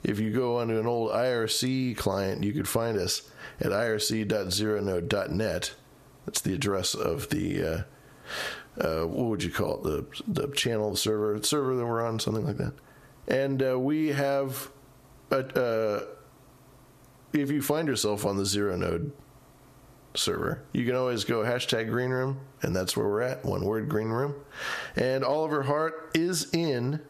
If you go onto an old IRC client, you could find us at irc.zero node.net. It's the address of the, uh, uh, what would you call it? The, the channel server server that we're on something like that. And, uh, we have, uh, uh, if you find yourself on the zero node server, you can always go hashtag green room. And that's where we're at. One word green room and Oliver Hart is in